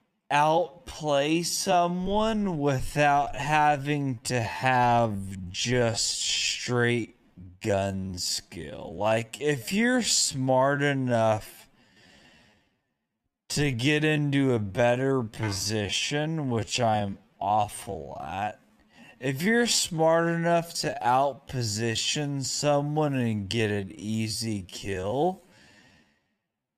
outplay someone without having to have just straight gun skill. Like if you're smart enough to get into a better position, which I'm awful at, if you're smart enough to out position someone and get an easy kill,